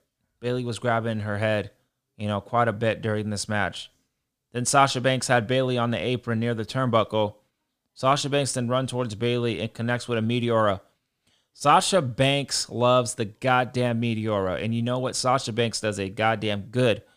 Bailey was grabbing her head, you know, quite a bit during this match. Then Sasha Banks had Bailey on the apron near the turnbuckle. Sasha banks then run towards Bailey and connects with a meteora Sasha banks loves the goddamn meteora and you know what Sasha banks does a goddamn good